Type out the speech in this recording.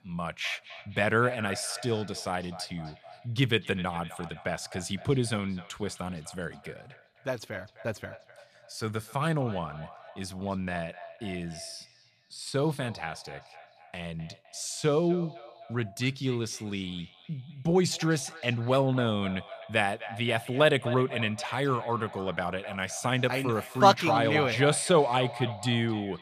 much better. And I still decided to give it the nod for the best because he put his own twist on it. It's very good. That's fair. That's fair. So the final one is one that is so fantastic and so ridiculously boisterous and well-known that the athletic wrote an entire article about it. And I signed up I for a free trial just so I could do